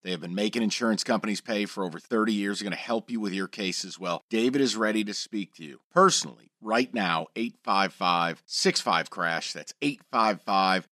They have been making insurance companies pay for over 30 years. They're going to help you with your case as well. David is ready to speak to you personally. Right now, eight five five six five Crash. That's eight five five